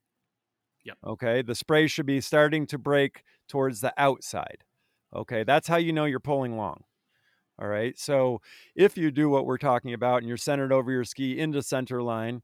Yeah. Okay. The spray should be starting to break towards the outside. Okay. That's how you know you're pulling long. All right. So if you do what we're talking about and you're centered over your ski into center line